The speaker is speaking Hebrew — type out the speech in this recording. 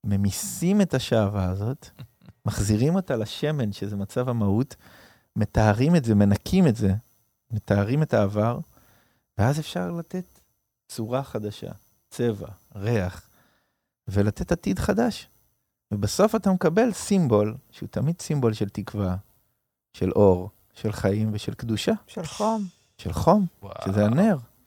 ממיסים את השעווה הזאת, מחזירים אותה לשמן, שזה מצב המהות, מתארים את זה, מנקים את זה, מתארים את העבר, ואז אפשר לתת צורה חדשה, צבע, ריח, ולתת עתיד חדש. ובסוף אתה מקבל סימבול, שהוא תמיד סימבול של תקווה, של אור, של חיים ושל קדושה. של חום. של חום, וואו. שזה הנר.